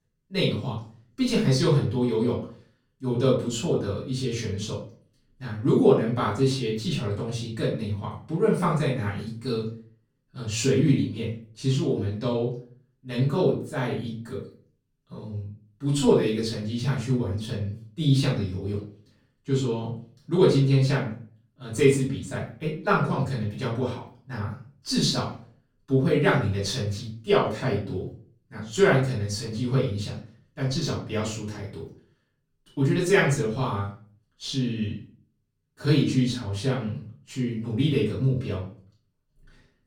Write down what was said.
内化。毕竟还是有很多游泳游的不错的一些选手。那如果能把这些技巧的东西更内化，不论放在哪一个，呃，水域里面，其实我们都能够在一个嗯、呃、不错的一个成绩下去完成第一项的游泳。就说，如果今天像呃这次比赛，哎、欸，浪况可能比较不好，那至少不会让你的成绩掉太多。那虽然可能成绩会影响，但至少不要输太多。我觉得这样子的话是。可以去朝向去努力的一个目标